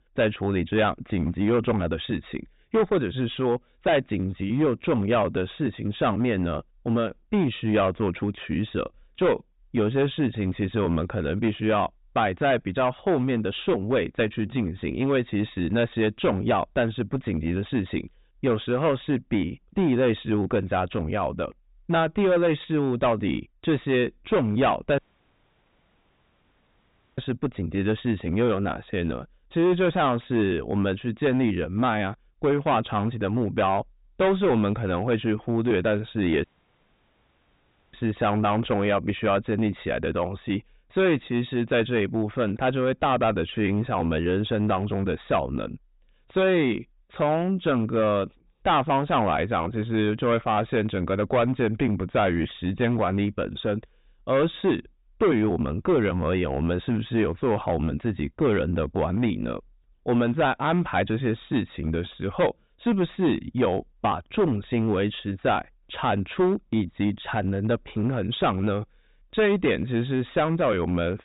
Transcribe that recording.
在处理这样紧急又重要的事情，又或者是说在紧急又重要的事情上面呢？我们必须要做出取舍，就有些事情，其实我们可能必须要摆在比较后面的顺位再去进行，因为其实那些重要但是不紧急的事情，有时候是比第一类事物更加重要的。那第二类事物到底这些重要但是不紧急的事情又有哪些呢？其实就像是我们去建立人脉啊，规划长期的目标。都是我们可能会去忽略，但是也是相当重要，必须要建立起来的东西。所以，其实，在这一部分，它就会大大的去影响我们人生当中的效能。所以，从整个大方向来讲，其实就会发现，整个的关键并不在于时间管理本身，而是对于我们个人而言，我们是不是有做好我们自己个人的管理呢？我们在安排这些事情的时候。是不是有把重心维持在产出以及产能的平衡上呢？这一点其实相较有我们